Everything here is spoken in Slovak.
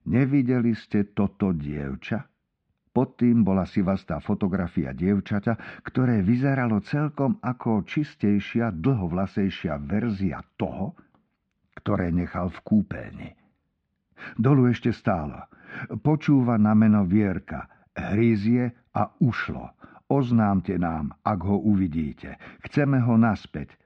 Nevideli ste toto dievča? Pod tým bola sivastá fotografia dievčata, ktoré vyzeralo celkom ako čistejšia, dlhovlasejšia verzia toho, ktoré nechal v kúpeľni. Dolu ešte stálo. Počúva na meno vierka, hryzie a ušlo. Oznámte nám, ak ho uvidíte. Chceme ho naspäť,